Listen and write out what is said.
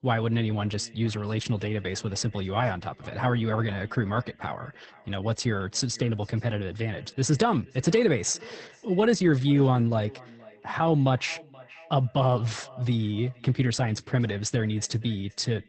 why wouldn't anyone just use a relational database with a simple ui on top of it how are you ever going to accrue market power you know what's your sustainable competitive advantage this is dumb it's a database what is your view on like how much Above the computer science primitives, there needs to be to